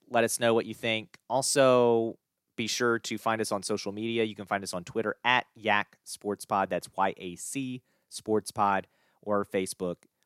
Let us know what you think. Also, be sure to find us on social media. You can find us on Twitter at Yak Sports Pod. That's Y A C Sports Pod, or Facebook